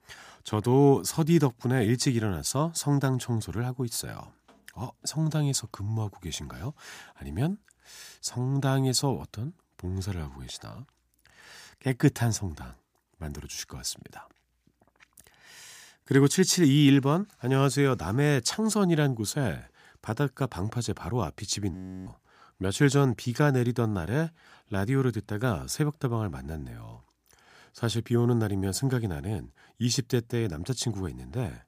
저도 서디 덕분에 일찍 일어나서 성당 청소를 하고 있어요 어 성당에서 근무하고 계신가요? 아니면 성당에서 어떤 봉사를 하고 계시나? 깨끗한 성당 만들어 주실 것 같습니다. 그리고 7721번 안녕하세요. 남해 창선이란 곳에 바닷가 방파제 바로 앞이 집인데요. 며칠 전 비가 내리던 날에 라디오를 듣다가 새벽다방을 만났네요. 사실 비 오는 날이면 생각이 나는 20대 때의 남자친구가 있는데